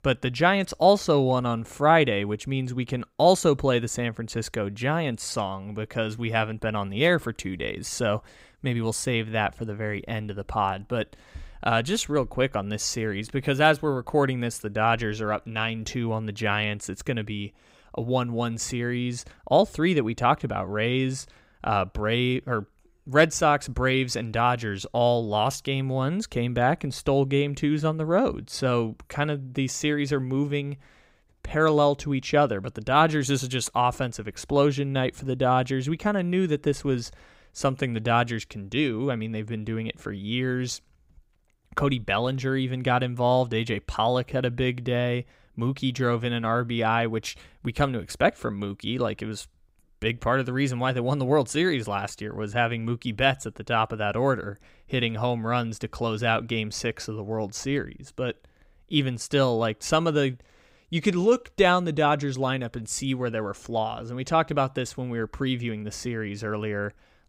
But the Giants also won on Friday, which means we can also play the San Francisco Giants song because we haven't been on the air for two days. So maybe we'll save that for the very end of the pod. But uh, just real quick on this series, because as we're recording this, the Dodgers are up nine-two on the Giants. It's going to be a one-one series. All three that we talked about—Rays, uh, Bra- or Red Sox, Braves, and Dodgers—all lost game ones, came back and stole game twos on the road. So kind of these series are moving parallel to each other. But the Dodgers, this is just offensive explosion night for the Dodgers. We kind of knew that this was something the Dodgers can do. I mean, they've been doing it for years. Cody Bellinger even got involved. AJ Pollock had a big day. Mookie drove in an RBI, which we come to expect from Mookie. Like it was a big part of the reason why they won the World Series last year was having Mookie Betts at the top of that order, hitting home runs to close out Game Six of the World Series. But even still, like some of the, you could look down the Dodgers lineup and see where there were flaws. And we talked about this when we were previewing the series earlier.